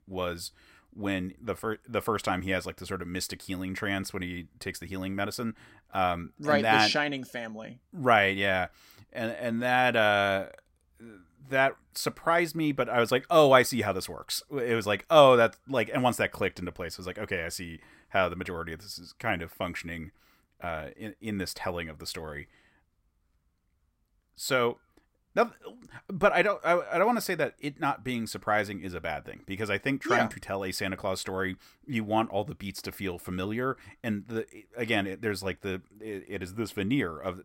was when the first, the first time he has like the sort of mystic healing trance when he takes the healing medicine. Um, right. That, the shining family. Right. Yeah. And, and that, uh, that surprised me, but I was like, Oh, I see how this works. It was like, Oh, that's like, and once that clicked into place, it was like, okay, I see how the majority of this is kind of functioning uh, in, in this telling of the story. So but I don't I don't want to say that it not being surprising is a bad thing because I think trying yeah. to tell a Santa Claus story you want all the beats to feel familiar and the again it, there's like the it, it is this veneer of